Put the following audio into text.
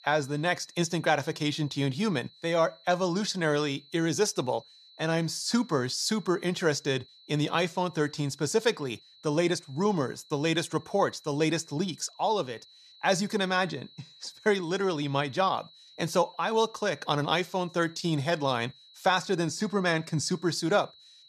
as the next instant gratification tuned human they are evolutionarily irresistible and I'm super, super interested in the iPhone 13 specifically, the latest rumors, the latest reports, the latest leaks, all of it. As you can imagine, it's very literally my job. And so I will click on an iPhone 13 headline faster than Superman can super suit up.